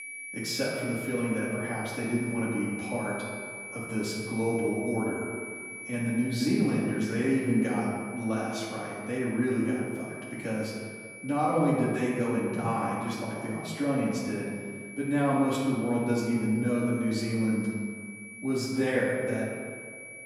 except for the feeling that perhaps they didn't want to be part of this global order and the new zealanders they even got less right they really got fucked because not only did they go and die just like the australians did but now most of the world doesn't even know that new zealand was there that